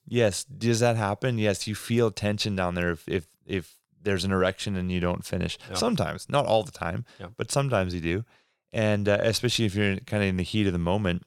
yes, does that happen? Yes, you feel tension down there if if, if there's an erection and you don't finish. Yeah. Sometimes, not all the time, yeah. but sometimes you do, and uh, especially if you're kind of in the heat of the moment.